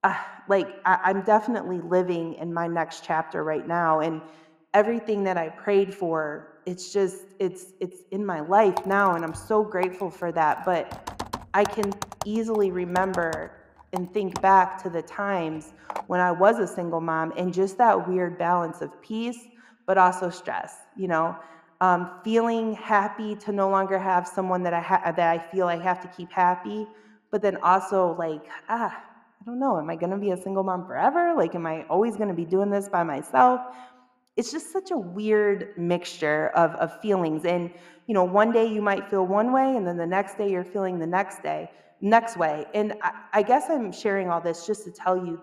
like I, I'm definitely living in my next chapter right now and everything that I prayed for, it's just it's it's in my life now, and I'm so grateful for that, but I can easily remember. And think back to the times when I was a single mom, and just that weird balance of peace, but also stress. You know, um, feeling happy to no longer have someone that I ha- that I feel I have to keep happy, but then also like, ah, I don't know, am I going to be a single mom forever? Like, am I always going to be doing this by myself? it's just such a weird mixture of, of feelings and you know one day you might feel one way and then the next day you're feeling the next day next way and I, I guess i'm sharing all this just to tell you